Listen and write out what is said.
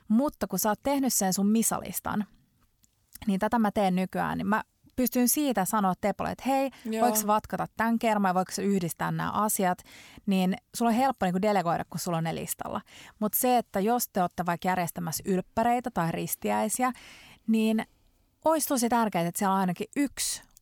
Mutta kun sä oot tehnyt sen sun misalistan, niin tätä mä teen nykyään, niin mä Pystyn siitä sanoa Tepolle, että hei, Joo. voiko vatkata tämän ja voiko se yhdistää nämä asiat. Niin sulla on helppo niin kuin delegoida, kun sulla on ne listalla. Mutta se, että jos te olette vaikka järjestämässä ylppäreitä tai ristiäisiä, niin olisi tosi tärkeää, että siellä on ainakin yksi